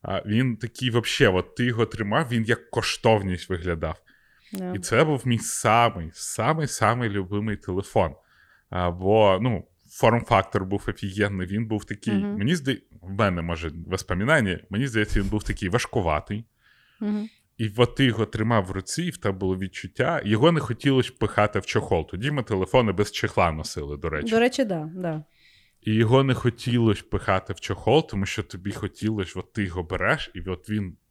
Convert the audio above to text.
Він такий взагалі, от ти його тримав, він як коштовність виглядав. Yeah. І це був мій самий, самий самий любимий телефон. А, бо, ну, форм-фактор був офігєнний. Він був такий. Uh-huh. Мені здається, в мене може веспомінання. Мені здається, він був такий важковатий. Uh-huh. І от ти його тримав в руці і тебе було відчуття. Його не хотілося пихати в чохол. Тоді ми телефони без чохла носили, до речі. До речі, так. Да, да. І його не хотілося пихати в чохол, тому що тобі хотілося, от ти його береш, і от він,